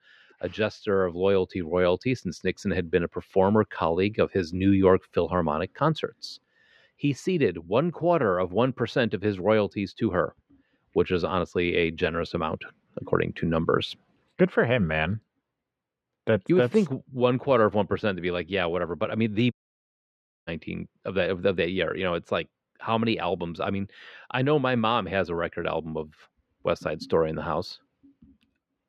a jester of loyalty royalty since nixon had been a performer colleague of his new york philharmonic concerts he ceded one quarter of 1% of his royalties to her which is honestly a generous amount according to numbers good for him man. That's, you that's... would think one quarter of 1% to be like yeah whatever but i mean the 19 of that of that year you know it's like how many albums i mean i know my mom has a record album of west side story in the house.